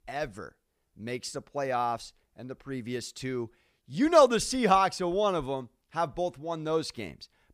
ever makes the playoffs and the previous two. You know, the Seahawks are one of them, have both won those games.